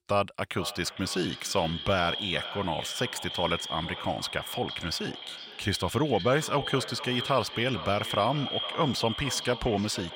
akustisk musik som bär ekon av 60-talets amerikanska folkmusik. Kristoffer Åbergs akustiska gitarrspel bär fram och ömsom piskar på